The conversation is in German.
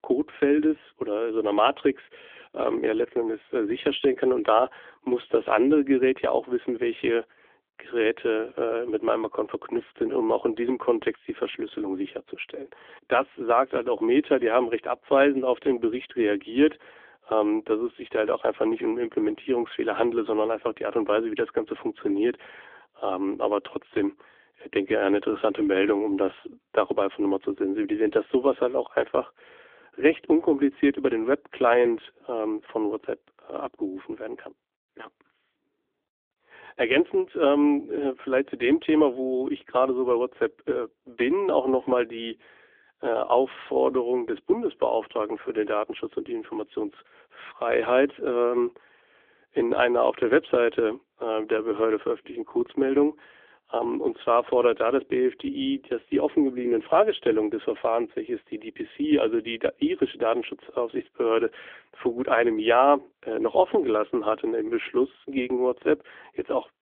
Codefeldes oder so einer Matrix ähm, ja letzten Endes äh, sicherstellen kann. Und da muss das andere Gerät ja auch wissen, welche Geräte äh, mit meinem Account verknüpft sind, um auch in diesem Kontext die Verschlüsselung sicherzustellen. Das sagt halt auch Meta, die haben recht abweisend auf den Bericht reagiert. Ähm, dass es sich da halt auch einfach nicht um Implementierungsfehler handelt, sondern einfach die Art und Weise, wie das Ganze funktioniert. Ähm, aber trotzdem, ich denke, eine interessante Meldung, um das darüber einfach nochmal zu sensibilisieren, dass sowas halt auch einfach recht unkompliziert über den Web-Client ähm, von WhatsApp äh, abgerufen werden kann. Ja. Ergänzend ähm, vielleicht zu dem Thema, wo ich gerade so bei WhatsApp äh, bin, auch nochmal die... Äh, Aufforderung des Bundesbeauftragten für den Datenschutz und die Informationsfreiheit ähm, in einer auf der Webseite äh, der Behörde veröffentlichten Kurzmeldung. Um, und zwar fordert da das BFDI, dass die offen gebliebenen Fragestellungen des Verfahrens, welches die DPC, also die da- irische Datenschutzaufsichtsbehörde, vor gut einem Jahr äh, noch offen gelassen hat in dem Beschluss gegen WhatsApp, jetzt auch